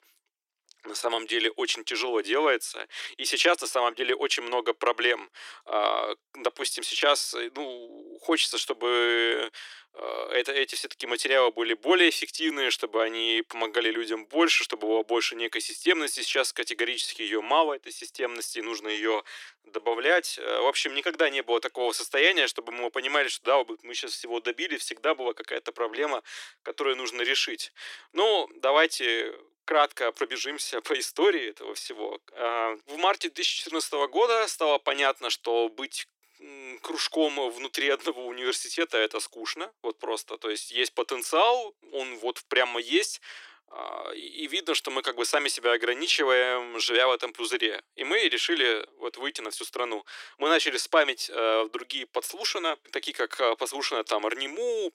на самом деле очень тяжело делается. И сейчас на самом деле очень много проблем. Допустим, сейчас ну, хочется, чтобы это, эти все-таки материалы были более эффективные, чтобы они помогали людям больше, чтобы было больше некой системности. Сейчас категорически ее мало, этой системности, нужно ее добавлять. В общем, никогда не было такого состояния, чтобы мы понимали, что да, мы сейчас всего добили, всегда была какая-то проблема, которую нужно решить. Ну, давайте кратко пробежимся по истории этого всего. В марте 2014 года стало понятно, что быть кружком внутри одного университета это скучно вот просто то есть есть потенциал он вот прямо есть и видно, что мы как бы сами себя ограничиваем, живя в этом пузыре. И мы решили вот выйти на всю страну. Мы начали спамить в э, другие подслушано такие как э, подслушано там Арнему,